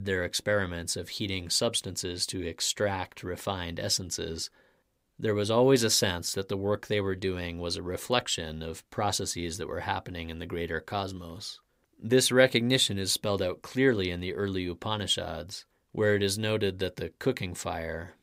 their experiments of heating substances to extract refined essences, there was always a sense that the work they were doing was a reflection of processes that were happening in the greater cosmos. This recognition is spelled out clearly in the early Upanishads. Where it is noted that the cooking fire,